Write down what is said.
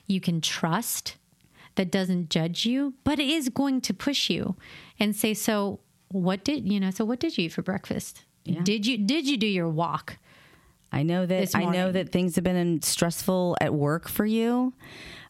you can trust that doesn't judge you, but is going to push you and say so, what did, you know, so what did you eat for breakfast? Yeah. Did you did you do your walk? I know that this I know that things have been stressful at work for you.